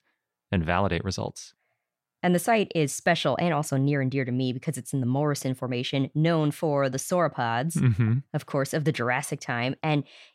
and validate results. And the site is special and also near and dear to me because it's in the Morrison Formation, known for the sauropods, Mm -hmm. of course, of the Jurassic time. And